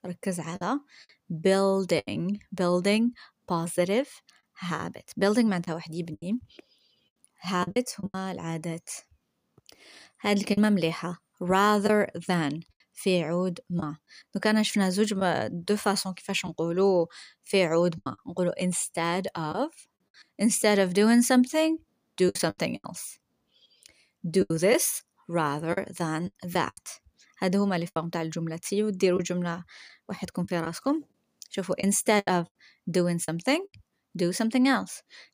ركز على building building positive habit building معناتها واحد يبني habit هما العادات هذه الكلمة مليحة rather than في عود ما دوكا أنا شفنا زوج دو فاسون كيفاش نقولو في عود ما نقولوا instead of instead of doing something Do something else. Do this rather than that. Adhum aliform taljumlati udiru jumla wa hadkum feraskum. So for instead of doing something, do something